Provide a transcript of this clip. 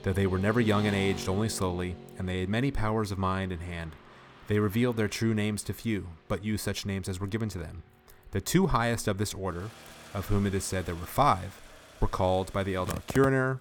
that they were never young and aged, only slowly, and they had many powers of mind and hand. They revealed their true names to few, but used such names as were given to them. The two highest of this order, of whom it is said there were five, were called by the Eldar Curiner,